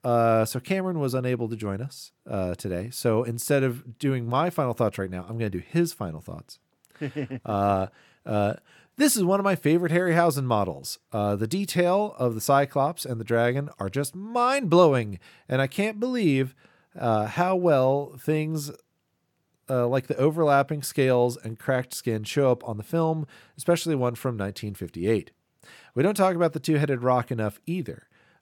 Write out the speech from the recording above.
so cameron was unable to join us uh today so instead of doing my final thoughts right now i'm gonna do his final thoughts uh, uh, this is one of my favorite harryhausen models uh the detail of the cyclops and the dragon are just mind-blowing and i can't believe uh, how well things uh, like the overlapping scales and cracked skin show up on the film especially one from 1958 we don't talk about the two-headed rock enough either.